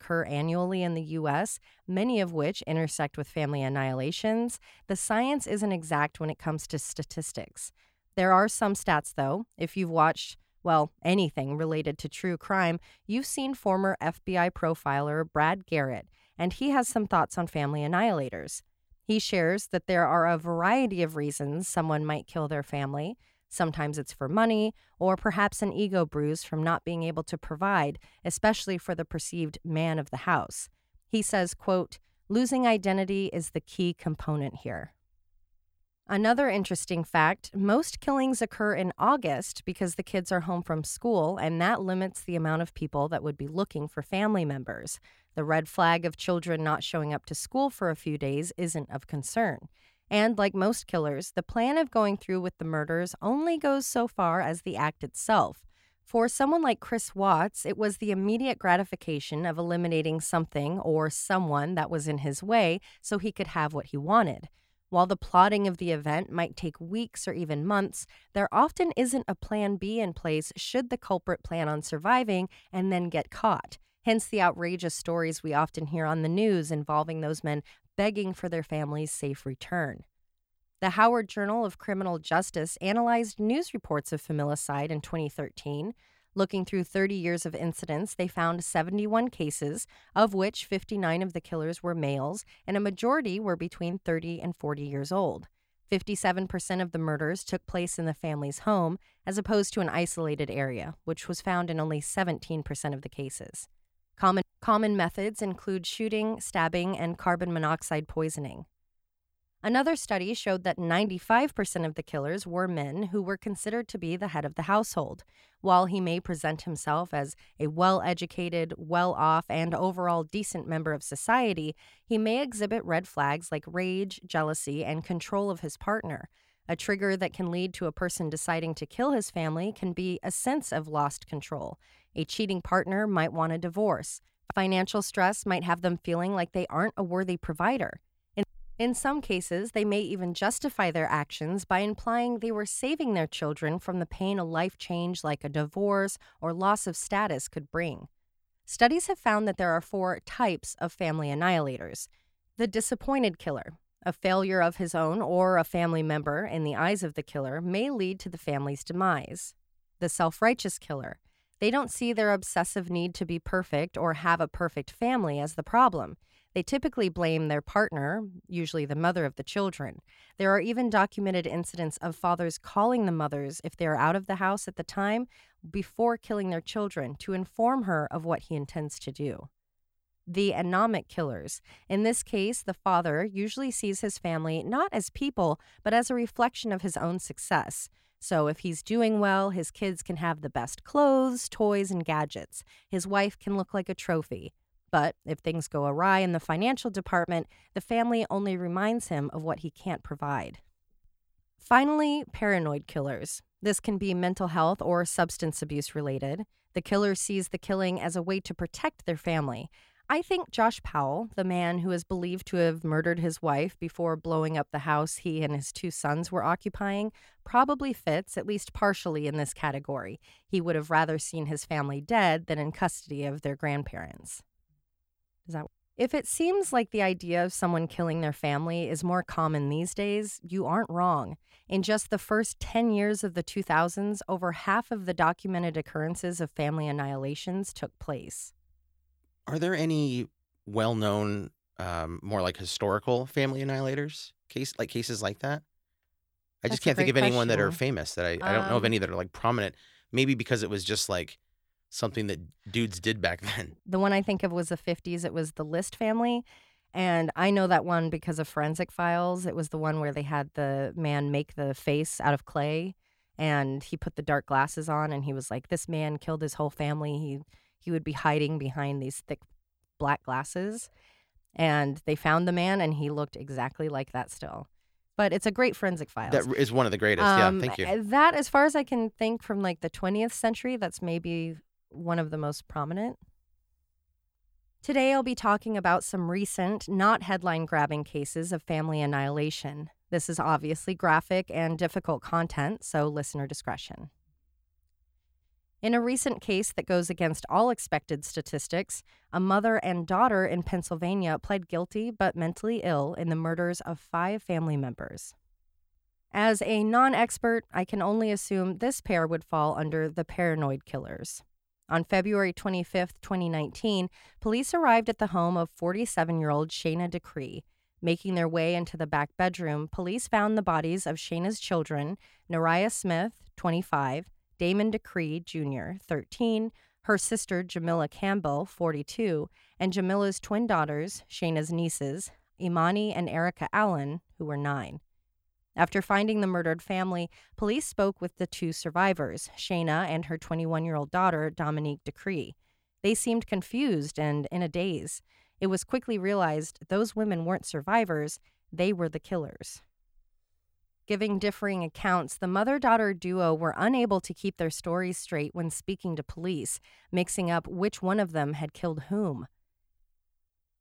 annually in the U.S., many of which intersect with family annihilations, the science isn't exact when it comes to statistics. There are some stats, though. If you've watched, well, anything related to true crime, you've seen former FBI profiler Brad Garrett, and he has some thoughts on family annihilators. He shares that there are a variety of reasons someone might kill their family sometimes it's for money or perhaps an ego bruise from not being able to provide especially for the perceived man of the house he says quote losing identity is the key component here. another interesting fact most killings occur in august because the kids are home from school and that limits the amount of people that would be looking for family members the red flag of children not showing up to school for a few days isn't of concern. And like most killers, the plan of going through with the murders only goes so far as the act itself. For someone like Chris Watts, it was the immediate gratification of eliminating something or someone that was in his way so he could have what he wanted. While the plotting of the event might take weeks or even months, there often isn't a plan B in place should the culprit plan on surviving and then get caught. Hence the outrageous stories we often hear on the news involving those men. Begging for their family's safe return. The Howard Journal of Criminal Justice analyzed news reports of familicide in 2013. Looking through 30 years of incidents, they found 71 cases, of which 59 of the killers were males, and a majority were between 30 and 40 years old. 57% of the murders took place in the family's home, as opposed to an isolated area, which was found in only 17% of the cases. Common methods include shooting, stabbing, and carbon monoxide poisoning. Another study showed that 95% of the killers were men who were considered to be the head of the household. While he may present himself as a well educated, well off, and overall decent member of society, he may exhibit red flags like rage, jealousy, and control of his partner. A trigger that can lead to a person deciding to kill his family can be a sense of lost control. A cheating partner might want a divorce. Financial stress might have them feeling like they aren't a worthy provider. In, in some cases, they may even justify their actions by implying they were saving their children from the pain a life change like a divorce or loss of status could bring. Studies have found that there are four types of family annihilators the disappointed killer. A failure of his own or a family member in the eyes of the killer may lead to the family's demise. The self righteous killer. They don't see their obsessive need to be perfect or have a perfect family as the problem. They typically blame their partner, usually the mother of the children. There are even documented incidents of fathers calling the mothers if they are out of the house at the time before killing their children to inform her of what he intends to do. The anomic killers. In this case, the father usually sees his family not as people, but as a reflection of his own success. So, if he's doing well, his kids can have the best clothes, toys, and gadgets. His wife can look like a trophy. But if things go awry in the financial department, the family only reminds him of what he can't provide. Finally, paranoid killers. This can be mental health or substance abuse related. The killer sees the killing as a way to protect their family. I think Josh Powell, the man who is believed to have murdered his wife before blowing up the house he and his two sons were occupying, probably fits at least partially in this category. He would have rather seen his family dead than in custody of their grandparents. Is that if it seems like the idea of someone killing their family is more common these days, you aren't wrong. In just the first 10 years of the 2000s, over half of the documented occurrences of family annihilations took place are there any well-known um, more like historical family annihilators case, like cases like that i That's just can't think of question. anyone that are famous that I, um, I don't know of any that are like prominent maybe because it was just like something that dudes did back then the one i think of was the 50s it was the list family and i know that one because of forensic files it was the one where they had the man make the face out of clay and he put the dark glasses on and he was like this man killed his whole family he he would be hiding behind these thick black glasses. And they found the man, and he looked exactly like that still. But it's a great forensic file. That is one of the greatest. Um, yeah, thank you. That, as far as I can think from like the 20th century, that's maybe one of the most prominent. Today, I'll be talking about some recent, not headline grabbing cases of family annihilation. This is obviously graphic and difficult content, so listener discretion in a recent case that goes against all expected statistics a mother and daughter in pennsylvania pled guilty but mentally ill in the murders of five family members as a non-expert i can only assume this pair would fall under the paranoid killers on february 25 2019 police arrived at the home of 47-year-old shayna decree making their way into the back bedroom police found the bodies of shayna's children nariah smith 25 Damon Decree, Jr., 13, her sister, Jamila Campbell, 42, and Jamila's twin daughters, Shana's nieces, Imani and Erica Allen, who were nine. After finding the murdered family, police spoke with the two survivors, Shana and her 21 year old daughter, Dominique Decree. They seemed confused and in a daze. It was quickly realized those women weren't survivors, they were the killers. Giving differing accounts, the mother daughter duo were unable to keep their stories straight when speaking to police, mixing up which one of them had killed whom.